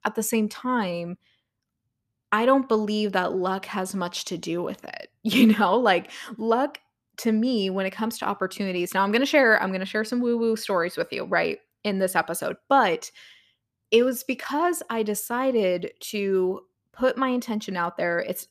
at the same time i don't believe that luck has much to do with it you know like luck to me when it comes to opportunities now i'm going to share i'm going to share some woo woo stories with you right in this episode but it was because I decided to put my intention out there. It's